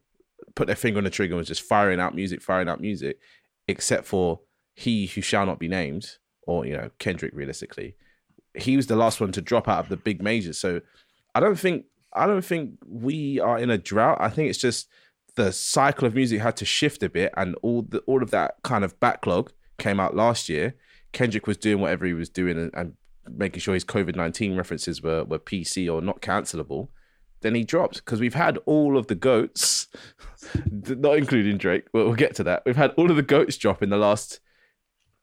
put their finger on the trigger and was just firing out music, firing out music, except for, he who shall not be named, or, you know, Kendrick realistically. He was the last one to drop out of the big majors. So I don't think I don't think we are in a drought. I think it's just the cycle of music had to shift a bit and all the all of that kind of backlog came out last year. Kendrick was doing whatever he was doing and making sure his COVID 19 references were were PC or not cancelable. then he dropped. Because we've had all of the goats, not including Drake, but we'll, we'll get to that. We've had all of the goats drop in the last